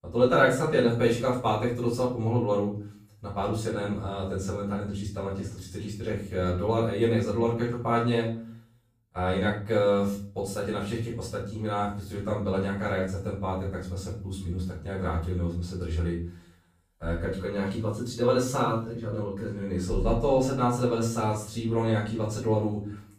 a tohle je ta reakce na ty NFPčka, v pátek to docela pomohlo dolaru na pádu s jenem, uh, ten se momentálně drží stále na těch 134 dolar, eh, jen za dolar každopádně a jinak uh, v podstatě na všech těch ostatních minách, protože tam byla nějaká reakce v ten pátek, tak jsme se plus minus tak nějak vrátili nebo jsme se drželi Kačka nějaký 23,90, tady žádné velké změny nejsou. Zlato 17,90, stříbro nějaký 20 dolarů.